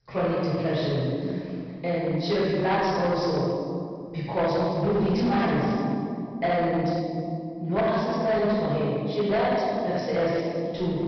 chronic depression mm. and she relapsed also because of being victimized and no assistant for her she left fcs to